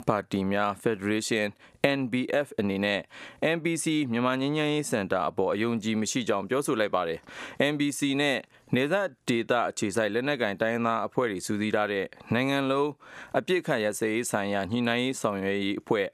ပါတီများဖက်ဒရေးရှင်း NBF အနေနဲ့ NBC မြန်မာညဉ့်ဉျင်းကြီးစင်တာအပေါ်အယုံကြည်မရှိကြောင်းပြောဆိုလိုက်ပါတယ် NBC နဲ့နေဆက်ဒေတာအခြေဆိုင်လက်နက်ကန်တိုင်းသာအဖွဲ့တွေဆူဆီးထားတဲ့နိုင်ငံလုံးအပြစ်ခတ်ရစေရေးဆိုင်းယားညင်နိုင်ရေးဆောင်ရွက်ရေးအဖွဲ့